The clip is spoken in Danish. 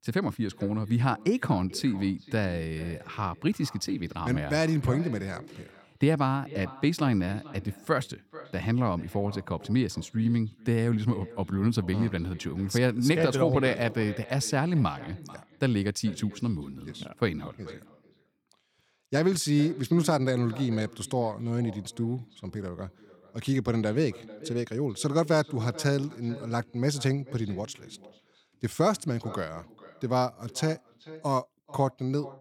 til 85 kroner. Vi har Acorn TV, der uh, har britiske tv-dramaer. Men hvad er din pointe ja. med det her? Peter? Det er bare, at baseline er, at det første, der handler om i forhold til at optimere sin streaming, det er jo ligesom at op- bløde op- sig væk i mm. blandt andet unge. For jeg nægter at tro på det, at uh, der er særlig mange, ja. der ligger 10.000 om måneden yes. for indhold. Ja, jeg vil sige, hvis man nu tager den der analogi med, at du står noget i din stue, som Peter gør, og kigger på den der væg til væg hjul, så er det godt være, at du har talt en, og lagt en masse ting på din watchlist. Det første, man kunne gøre, det var at tage og kort den ned,